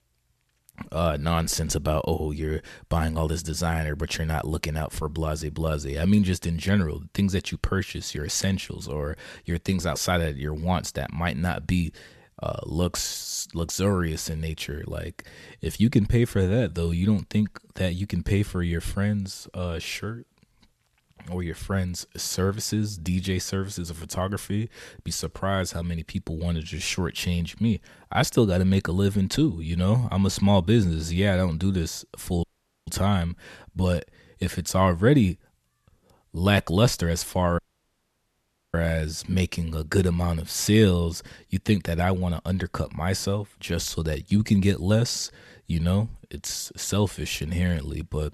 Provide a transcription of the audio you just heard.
uh nonsense about oh you're buying all this designer but you're not looking out for blase blase i mean just in general the things that you purchase your essentials or your things outside of your wants that might not be uh, looks lux- luxurious in nature. Like, if you can pay for that, though, you don't think that you can pay for your friend's uh shirt or your friend's services, DJ services, or photography? Be surprised how many people want to just shortchange me. I still got to make a living, too. You know, I'm a small business, yeah, I don't do this full time, but if it's already Lackluster as far as making a good amount of sales, you think that I want to undercut myself just so that you can get less. You know, it's selfish inherently, but